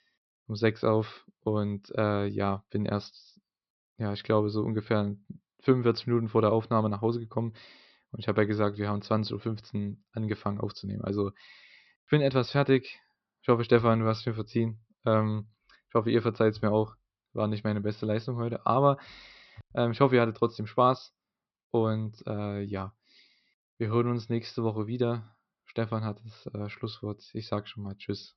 um sechs auf. Und äh, ja, bin erst, ja, ich glaube, so ungefähr 45 Minuten vor der Aufnahme nach Hause gekommen. Und ich habe ja gesagt, wir haben 20.15 Uhr angefangen aufzunehmen. Also ich bin etwas fertig. Ich hoffe, Stefan, du hast mir verziehen. Ähm, ich hoffe, ihr verzeiht es mir auch. War nicht meine beste Leistung heute. Aber. Ich hoffe, ihr hattet trotzdem Spaß. Und äh, ja, wir hören uns nächste Woche wieder. Stefan hat das äh, Schlusswort. Ich sage schon mal Tschüss,